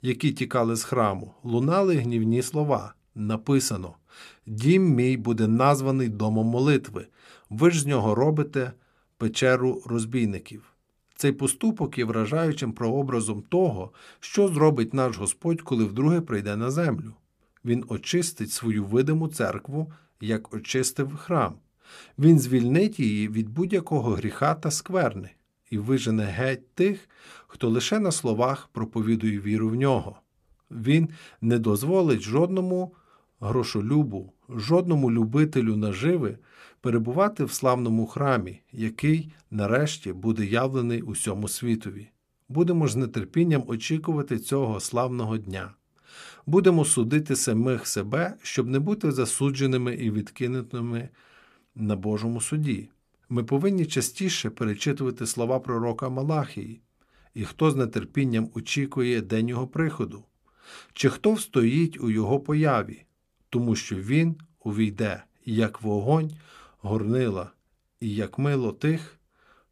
які тікали з храму, лунали гнівні слова написано Дім мій буде названий домом молитви. Ви ж з нього робите печеру розбійників. Цей поступок є вражаючим прообразом того, що зробить наш Господь, коли вдруге прийде на землю. Він очистить свою видиму церкву, як очистив храм, він звільнить її від будь-якого гріха та скверни, і вижене геть тих, хто лише на словах проповідує віру в нього. Він не дозволить жодному грошолюбу. Жодному любителю наживи перебувати в славному храмі, який, нарешті, буде явлений усьому світові. Будемо ж з нетерпінням очікувати цього славного дня, будемо судити самих себе, щоб не бути засудженими і відкинутими на Божому суді. Ми повинні частіше перечитувати слова пророка Малахії, і хто з нетерпінням очікує день Його приходу, чи хто стоїть у його появі. Тому що він увійде, як вогонь, горнила і як мило тих,